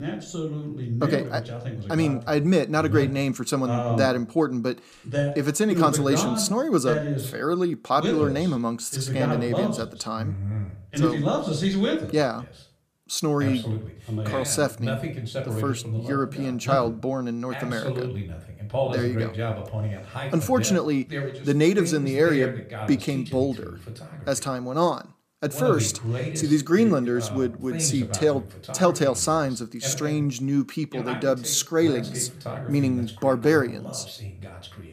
Okay, I I mean, I admit, not a great name for someone that important, but if it's any consolation, Snorri was a fairly popular name amongst Scandinavians at the time. So yeah. Snorri Karlsefni, the first European child born in North America. There you go. Unfortunately, the natives in the area became bolder as time went on. At first, see, these Greenlanders would, would see tell, telltale signs of these strange new people they dubbed Skrælings, meaning barbarians.